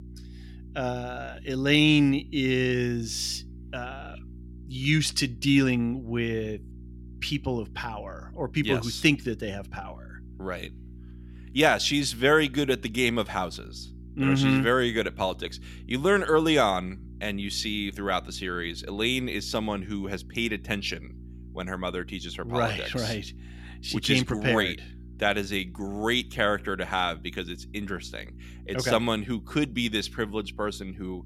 uh, elaine is uh, used to dealing with people of power or people yes. who think that they have power right yeah she's very good at the game of houses you know? mm-hmm. she's very good at politics you learn early on and you see throughout the series elaine is someone who has paid attention when her mother teaches her politics right, right. She which came is prepared. great that is a great character to have because it's interesting. It's okay. someone who could be this privileged person who